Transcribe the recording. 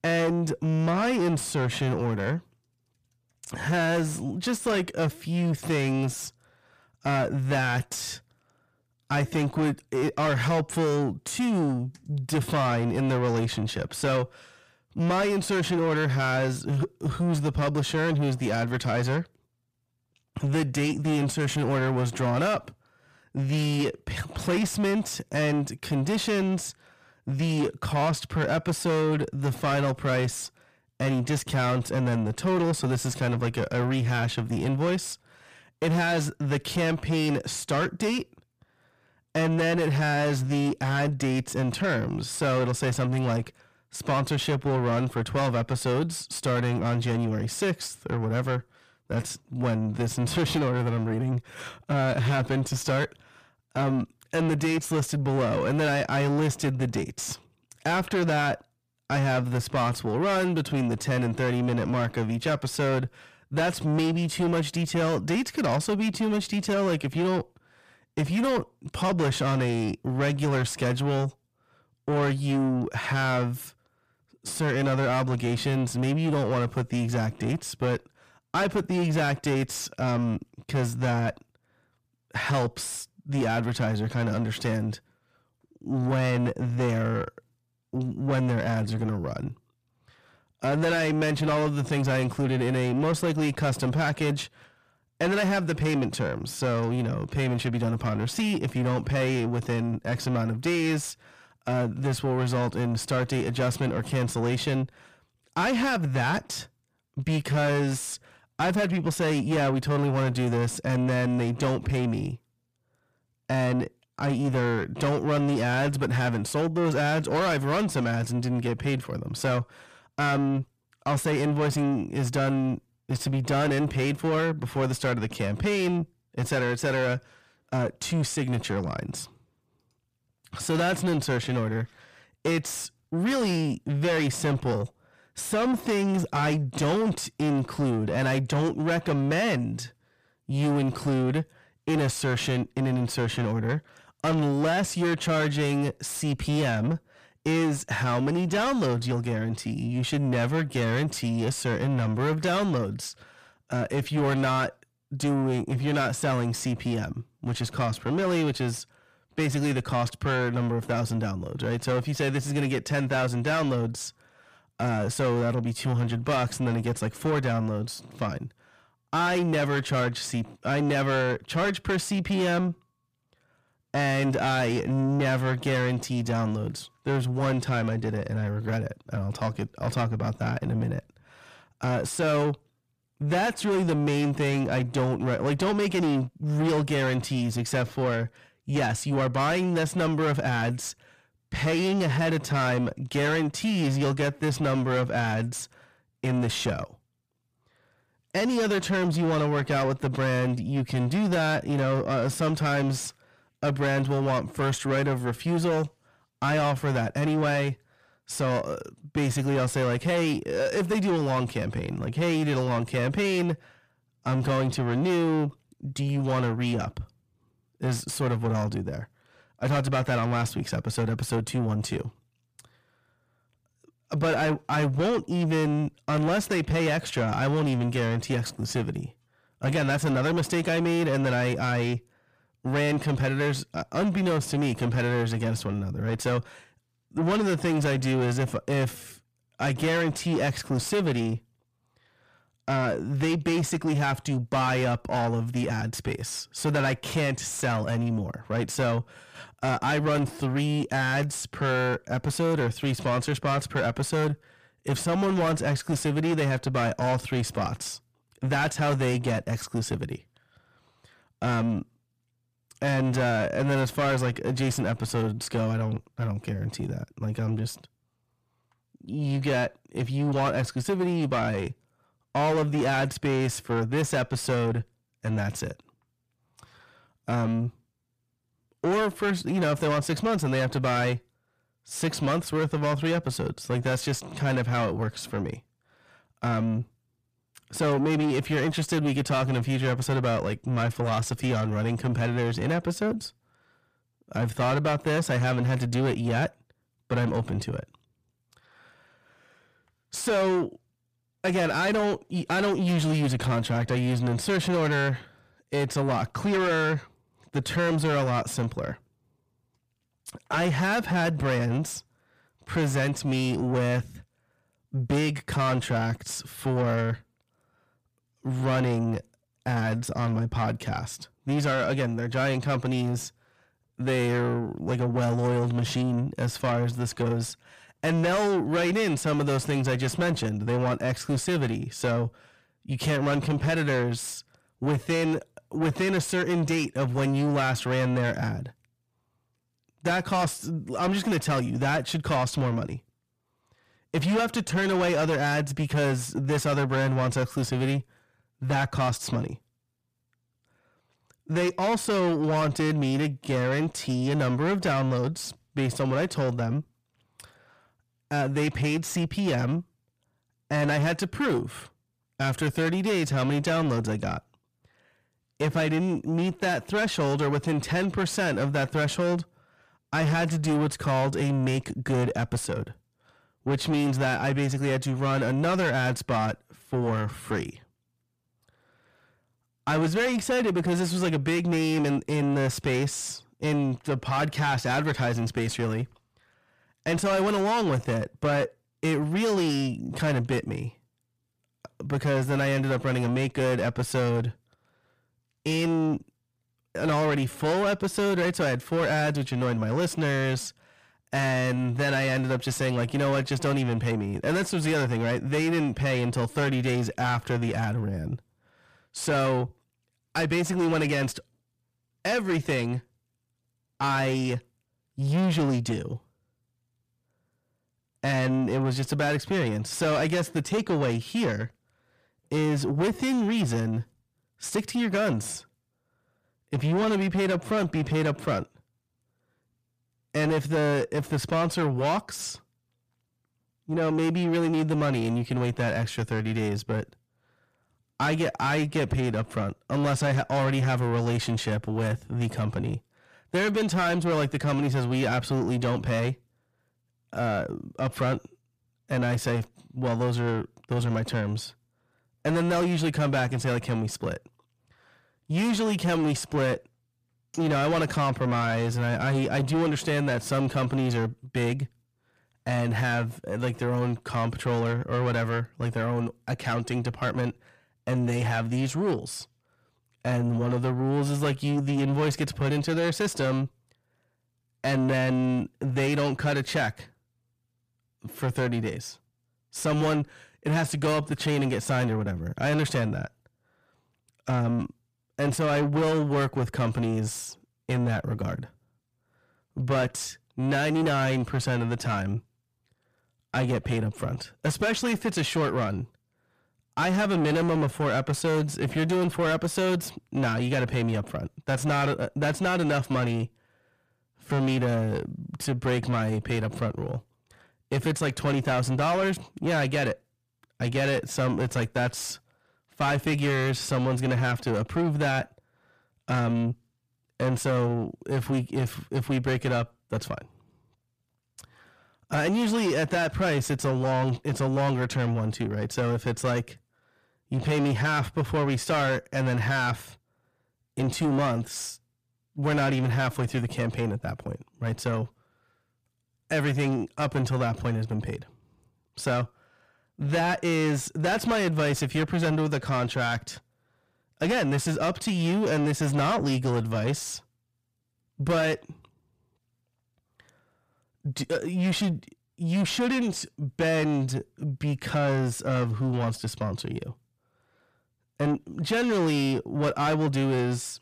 and my insertion order has just like a few things uh, that i think would are helpful to define in the relationship so my insertion order has who's the publisher and who's the advertiser, the date the insertion order was drawn up, the p- placement and conditions, the cost per episode, the final price, any discounts, and then the total. So, this is kind of like a, a rehash of the invoice. It has the campaign start date, and then it has the ad dates and terms. So, it'll say something like, sponsorship will run for 12 episodes starting on january 6th or whatever that's when this insertion order that i'm reading uh, happened to start um, and the dates listed below and then I, I listed the dates after that i have the spots will run between the 10 and 30 minute mark of each episode that's maybe too much detail dates could also be too much detail like if you don't if you don't publish on a regular schedule or you have certain other obligations maybe you don't want to put the exact dates but i put the exact dates um, cuz that helps the advertiser kind of understand when their when their ads are going to run and then i mentioned all of the things i included in a most likely custom package and then i have the payment terms so you know payment should be done upon receipt if you don't pay within x amount of days uh, this will result in start date adjustment or cancellation. I have that because I've had people say, Yeah, we totally want to do this. And then they don't pay me. And I either don't run the ads but haven't sold those ads, or I've run some ads and didn't get paid for them. So um, I'll say invoicing is done, is to be done and paid for before the start of the campaign, et cetera, et cetera, uh, two signature lines. So that's an insertion order. It's really very simple. Some things I don't include, and I don't recommend you include in assertion in an insertion order, unless you're charging CPM. Is how many downloads you'll guarantee. You should never guarantee a certain number of downloads uh, if you're not doing. If you're not selling CPM, which is cost per milli, which is. Basically, the cost per number of thousand downloads. Right, so if you say this is going to get ten thousand downloads, uh, so that'll be two hundred bucks, and then it gets like four downloads. Fine. I never charge. C- I never charge per CPM, and I never guarantee downloads. There's one time I did it, and I regret it. And I'll talk. It. I'll talk about that in a minute. Uh, so that's really the main thing. I don't re- like. Don't make any real guarantees except for yes you are buying this number of ads paying ahead of time guarantees you'll get this number of ads in the show any other terms you want to work out with the brand you can do that you know uh, sometimes a brand will want first right of refusal i offer that anyway so basically i'll say like hey if they do a long campaign like hey you did a long campaign i'm going to renew do you want to re-up is sort of what I'll do there. I talked about that on last week's episode, episode two one two. but I I won't even unless they pay extra, I won't even guarantee exclusivity. Again, that's another mistake I made and then I, I ran competitors unbeknownst to me competitors against one another, right So one of the things I do is if if I guarantee exclusivity, uh, they basically have to buy up all of the ad space so that I can't sell anymore, right? So uh, I run three ads per episode or three sponsor spots per episode. If someone wants exclusivity, they have to buy all three spots. That's how they get exclusivity. Um, and uh, and then as far as like adjacent episodes go, i don't I don't guarantee that. like I'm just you get if you want exclusivity, you buy all of the ad space for this episode and that's it. Um or first, you know, if they want 6 months, and they have to buy 6 months worth of all three episodes. Like that's just kind of how it works for me. Um so maybe if you're interested, we could talk in a future episode about like my philosophy on running competitors in episodes. I've thought about this. I haven't had to do it yet, but I'm open to it. So Again, I don't I don't usually use a contract. I use an insertion order. It's a lot clearer. The terms are a lot simpler. I have had brands present me with big contracts for running ads on my podcast. These are again, they're giant companies. They're like a well-oiled machine as far as this goes. And they'll write in some of those things I just mentioned. They want exclusivity. So you can't run competitors within, within a certain date of when you last ran their ad. That costs, I'm just going to tell you, that should cost more money. If you have to turn away other ads because this other brand wants exclusivity, that costs money. They also wanted me to guarantee a number of downloads based on what I told them. Uh, they paid CPM, and I had to prove after 30 days how many downloads I got. If I didn't meet that threshold or within 10 percent of that threshold, I had to do what's called a make good episode, which means that I basically had to run another ad spot for free. I was very excited because this was like a big name in in the space in the podcast advertising space, really. And so I went along with it, but it really kind of bit me because then I ended up running a make good episode in an already full episode, right? So I had four ads, which annoyed my listeners. And then I ended up just saying, like, you know what? Just don't even pay me. And this was the other thing, right? They didn't pay until 30 days after the ad ran. So I basically went against everything I usually do and it was just a bad experience. So I guess the takeaway here is within reason, stick to your guns. If you want to be paid up front, be paid up front. And if the if the sponsor walks, you know, maybe you really need the money and you can wait that extra 30 days, but I get I get paid up front unless I ha- already have a relationship with the company. There have been times where like the company says we absolutely don't pay uh, up front and i say well those are those are my terms and then they'll usually come back and say like can we split usually can we split you know i want to compromise and I, I, I do understand that some companies are big and have like their own comptroller or whatever like their own accounting department and they have these rules and one of the rules is like you the invoice gets put into their system and then they don't cut a check for thirty days, someone it has to go up the chain and get signed or whatever. I understand that, um, and so I will work with companies in that regard. But ninety nine percent of the time, I get paid up front. Especially if it's a short run, I have a minimum of four episodes. If you are doing four episodes, nah, you got to pay me up front. That's not a, that's not enough money for me to to break my paid up rule if it's like $20000 yeah i get it i get it some it's like that's five figures someone's gonna have to approve that um and so if we if if we break it up that's fine uh, and usually at that price it's a long it's a longer term one too right so if it's like you pay me half before we start and then half in two months we're not even halfway through the campaign at that point right so everything up until that point has been paid. So, that is that's my advice if you're presented with a contract. Again, this is up to you and this is not legal advice, but you should you shouldn't bend because of who wants to sponsor you. And generally what I will do is